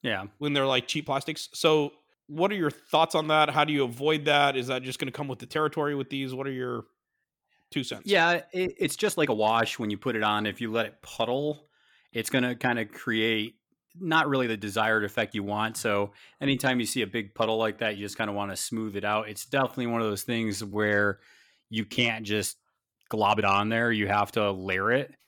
yeah when they're like cheap plastics so what are your thoughts on that how do you avoid that is that just going to come with the territory with these what are your two cents yeah it, it's just like a wash when you put it on if you let it puddle it's going to kind of create not really the desired effect you want so anytime you see a big puddle like that you just kind of want to smooth it out it's definitely one of those things where you can't just glob it on there you have to layer it